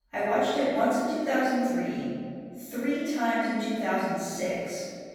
I watched it once in 2003, three times in 2006,